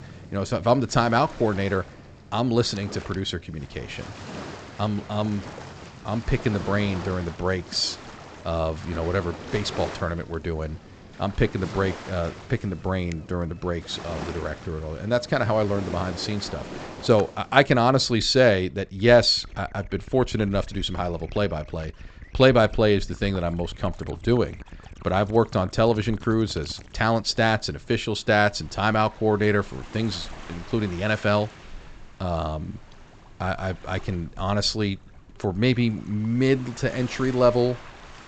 you know, so if I'm the timeout coordinator, I'm listening to producer communication i'm i'm I'm picking the brain during the breaks of you know whatever baseball tournament we're doing. I'm picking the break, uh, picking the brain during the breaks of the director and all, and that's kind of how I learned the behind-the-scenes stuff. So I, I can honestly say that yes, I, I've been fortunate enough to do some high-level play-by-play. Play-by-play is the thing that I'm most comfortable doing, but I've worked on television crews as talent stats and official stats and timeout coordinator for things including the NFL. Um, I, I, I can honestly, for maybe mid-to-entry level.